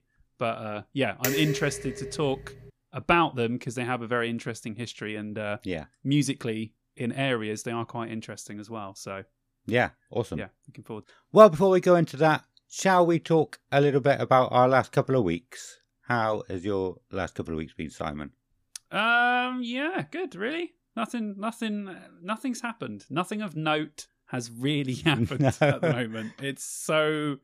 but uh yeah, I'm interested to talk about them because they have a very interesting history and uh, yeah, musically in areas, they are quite interesting as well so yeah, awesome yeah looking forward well, before we go into that, shall we talk a little bit about our last couple of weeks? How has your last couple of weeks been Simon? Um. Yeah. Good. Really. Nothing. Nothing. Nothing's happened. Nothing of note has really happened no. at the moment. It's so